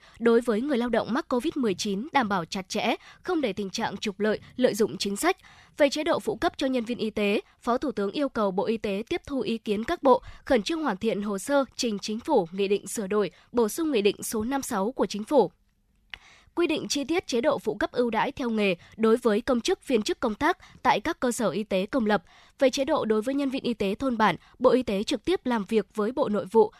đối với người lao động mắc COVID-19 đảm bảo chặt chẽ, không để tình trạng trục lợi, lợi dụng chính sách. Về chế độ phụ cấp cho nhân viên y tế, Phó Thủ tướng yêu cầu Bộ Y tế tiếp thu ý kiến các bộ, khẩn trương hoàn thiện hồ sơ trình Chính phủ, Nghị định sửa đổi, bổ sung Nghị định số 56 của Chính phủ quy định chi tiết chế độ phụ cấp ưu đãi theo nghề đối với công chức viên chức công tác tại các cơ sở y tế công lập về chế độ đối với nhân viên y tế thôn bản, Bộ Y tế trực tiếp làm việc với Bộ Nội vụ,